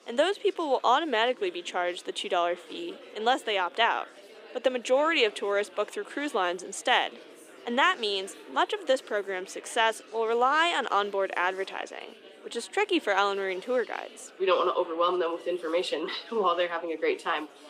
And those people will automatically be charged the $2 fee unless they opt out. But the majority of tourists book through cruise lines instead. And that means much of this program's success will rely on onboard advertising, which is tricky for Allen Marine tour guides. We don't want to overwhelm them with information while they're having a great time.